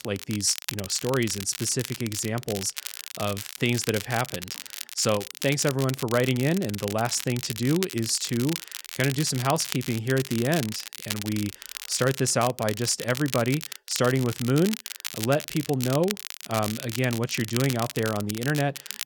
like these you know stories and specific examples of things that have happened. So, thanks everyone for writing in. And the last thing to do is to kind of do some housekeeping here at the end. And we start this out by just everybody starting with Moon. Let people know, um, again, what you're doing out there on the internet.